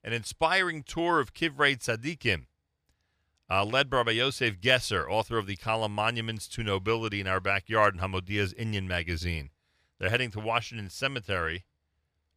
an inspiring tour of Kivrei Tzadikim. Uh, led by Rabbi Yosef Gesser, author of the column Monuments to Nobility in Our Backyard in Hamodia's Indian Magazine. They're heading to Washington Cemetery